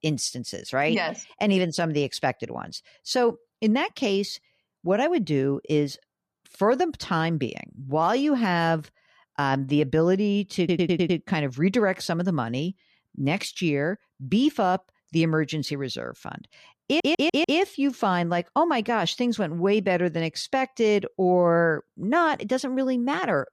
instances, right? Yes. And even some of the expected ones. So, in that case, what I would do is for the time being, while you have um, the ability to kind of redirect some of the money next year, beef up the emergency reserve fund. If you find like, oh my gosh, things went way better than expected or not, it doesn't really matter.